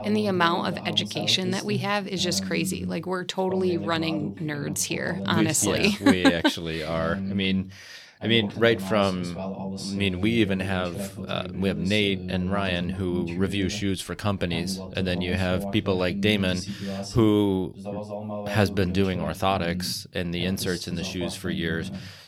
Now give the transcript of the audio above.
and the amount of education that we have is just crazy like we're totally running nerds here honestly we, yeah, we actually are i mean i mean right from i mean we even have uh we have Nate and Ryan who review shoes for companies and then you have people like Damon who has been doing orthotics and the inserts in the shoes for years.